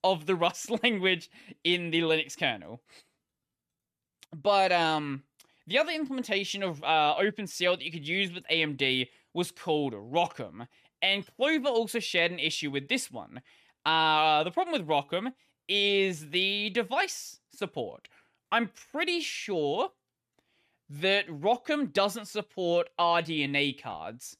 of the rust language in the linux kernel But um, the other implementation of uh, OpenCL that you could use with AMD was called Rock'em. And Clover also shared an issue with this one. Uh, the problem with Rock'em is the device support. I'm pretty sure that Rock'em doesn't support RDNA cards.